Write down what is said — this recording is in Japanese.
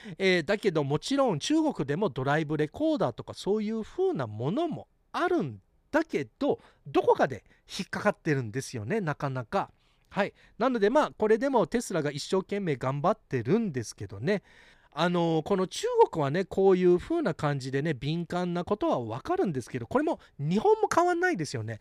、えー、だけどもちろん中国でもドライブレコーダーとかそういうふうなものもあるんだけどどこかで引っかかってるんですよねなかなか。はいなので、まあこれでもテスラが一生懸命頑張ってるんですけどね、あのー、この中国はね、こういう風な感じでね、敏感なことはわかるんですけど、これも日本も変わんないですよね